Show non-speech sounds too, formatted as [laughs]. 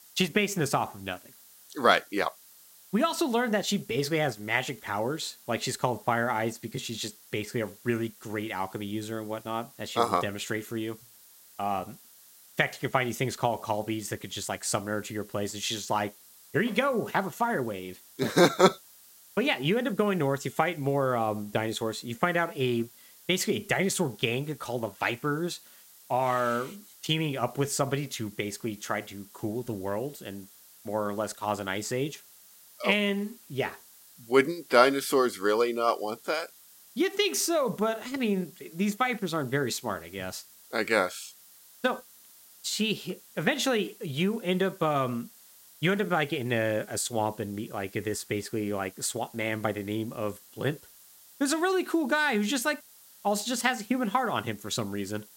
She's basing this off of nothing. Right, yeah. We also learned that she basically has magic powers. Like she's called Fire Eyes because she's just basically a really great alchemy user and whatnot, as she uh-huh. will demonstrate for you. Um, in fact, you can find these things called Colby's that could just like summon her to your place. And she's just like, here you go, have a fire wave. [laughs] but, but yeah, you end up going north, you fight more um, dinosaurs. You find out a basically a dinosaur gang called the Vipers are teaming up with somebody to basically try to cool the world and more or less cause an ice age. Oh. And yeah, wouldn't dinosaurs really not want that? You think so? But I mean, these vipers aren't very smart, I guess. I guess. So she eventually, you end up, um, you end up like in a, a swamp and meet like this basically like swamp man by the name of Blimp. There's a really cool guy who's just like also just has a human heart on him for some reason.